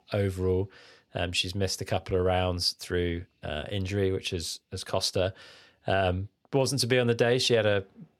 overall, um, she's missed a couple of rounds through uh, injury, which has has cost her. Um, wasn't to be on the day. She had a